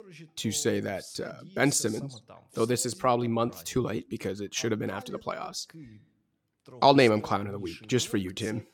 to say that uh, ben simmons though this is probably a month too late because it should have been after the playoffs i'll name him clown of the week just for you tim